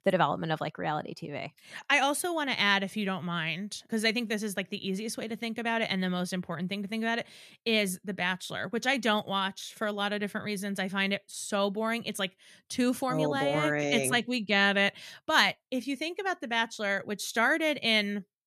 the development of like reality TV. I also want to add, if you don't mind, because I think this is like the easiest way to think about it and the most important thing to think about it is The Bachelor, which I don't watch for a lot of different reasons. I find it so boring. It's like too formulaic. So it's like we get it. But if you think about The Bachelor, which started in